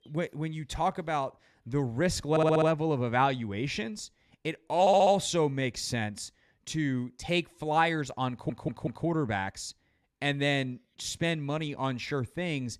w- when you talk about the risk level of evaluations, it also makes sense to take flyers on quarterbacks and then spend money on sure things,